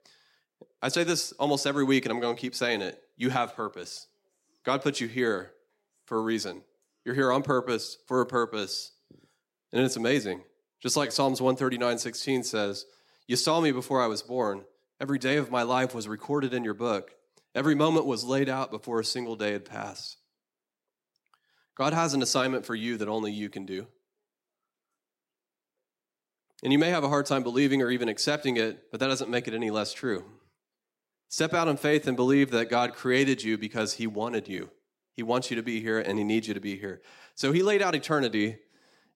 I say this almost every week and I'm going to keep saying it. You have purpose. God put you here for a reason. You're here on purpose, for a purpose. And it's amazing. Just like Psalms 139:16 says, "You saw me before I was born. Every day of my life was recorded in your book. Every moment was laid out before a single day had passed." God has an assignment for you that only you can do. And you may have a hard time believing or even accepting it, but that doesn't make it any less true. Step out in faith and believe that God created you because He wanted you. He wants you to be here and He needs you to be here. So He laid out eternity